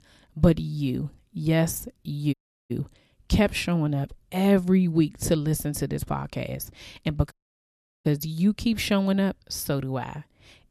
But you, yes, you, kept showing up every week to listen to this podcast. And because you keep showing up, so do I.